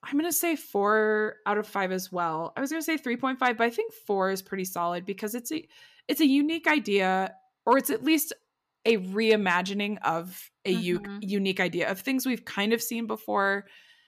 I'm going to say four out of five as well. I was going to say three point five, but I think four is pretty solid because it's a it's a unique idea, or it's at least a reimagining of a mm-hmm. u- unique idea of things we've kind of seen before